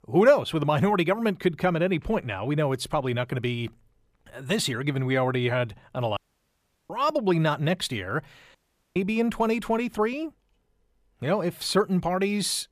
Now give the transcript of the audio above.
who knows with well, a minority government could come at any point now we know it's probably not going to be this year, given we already had an election, probably not next year, maybe in 2023. You know, if certain parties